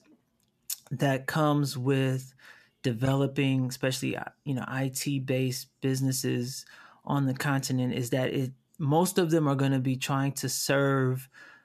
that comes with developing especially you know it-based businesses on the continent, is that it? Most of them are going to be trying to serve